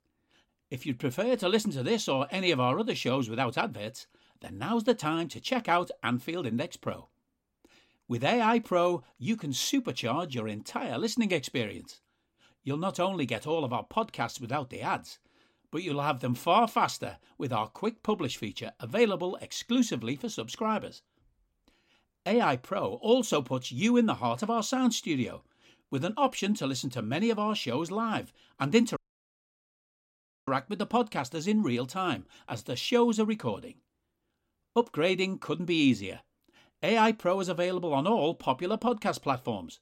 If you'd prefer to listen to this or any of our other shows without adverts, then now's the time to check out Anfield Index Pro. With AI Pro, you can supercharge your entire listening experience. You'll not only get all of our podcasts without the ads, but you'll have them far faster with our quick publish feature available exclusively for subscribers. AI Pro also puts you in the heart of our sound studio. With an option to listen to many of our shows live and interact with the podcasters in real time as the shows are recording. Upgrading couldn't be easier. AI Pro is available on all popular podcast platforms,